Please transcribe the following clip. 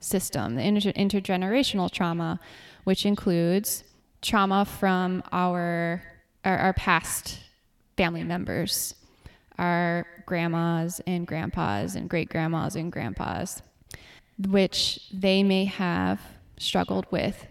system, the inter- intergenerational trauma which includes trauma from our, our our past family members, our grandmas and grandpas and great grandmas and grandpas which they may have struggled with